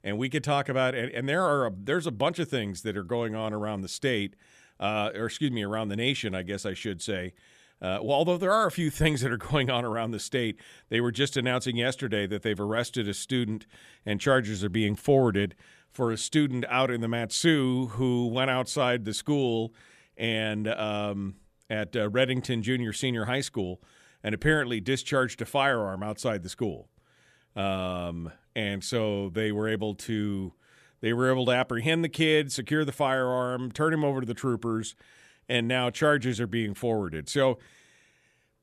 And we could talk about it. And, and there are a, there's a bunch of things that are going on around the state, uh, or excuse me, around the nation. I guess I should say. Uh, well, although there are a few things that are going on around the state, they were just announcing yesterday that they've arrested a student and charges are being forwarded for a student out in the Matsu who went outside the school and um, at uh, Reddington Junior Senior High School and apparently discharged a firearm outside the school um, and so they were able to they were able to apprehend the kid, secure the firearm, turn him over to the troopers. And now charges are being forwarded. So